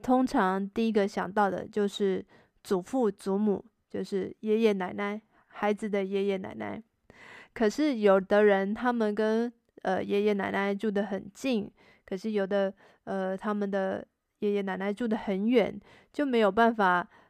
通常第一个想到的就是祖父祖母，就是爷爷奶奶、孩子的爷爷奶奶。可是有的人，他们跟呃爷爷奶奶住得很近，可是有的呃他们的。爷爷奶奶住得很远，就没有办法